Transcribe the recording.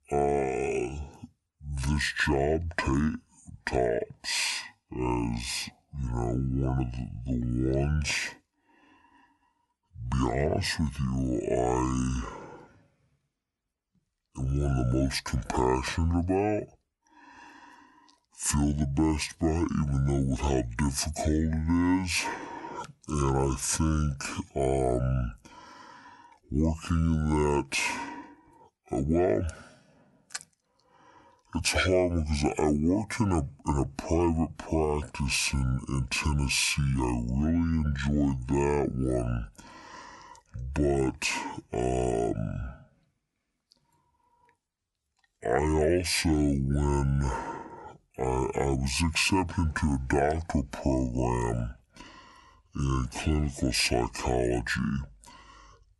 uh, this job t- tops as you know one of the, the ones be honest with you i am one of the most compassionate about feel the best about it, even though with how difficult it is and i think um, Working in that, uh, well, it's hard because I worked in a, in a private practice in, in Tennessee. I really enjoyed that one. But um, I also, when I, I was accepted into a doctoral program in clinical psychology,